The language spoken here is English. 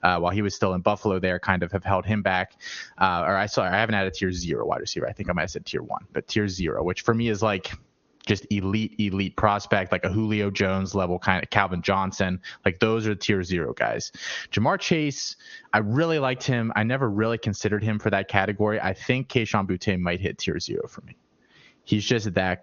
while he was still in Buffalo there kind of have held him back. Uh, or, I saw I haven't added a tier zero wide receiver. I think I might have said tier one, but tier zero, which for me is like just elite, elite prospect, like a Julio Jones level kind of Calvin Johnson. Like those are tier zero guys. Jamar Chase, I really liked him. I never really considered him for that category. I think Kayshawn Butte might hit tier zero for me. He's just that